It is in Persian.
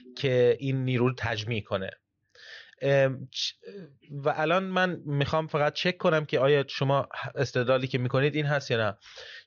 که این نیرو رو تجمیع کنه و الان من میخوام فقط چک کنم که آیا شما استدلالی که میکنید این هست یا نه